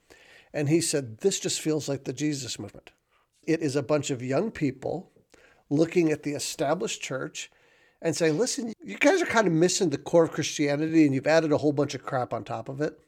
And he said, This just feels like the Jesus movement. It is a bunch of young people looking at the established church and saying, Listen, you guys are kind of missing the core of Christianity and you've added a whole bunch of crap on top of it.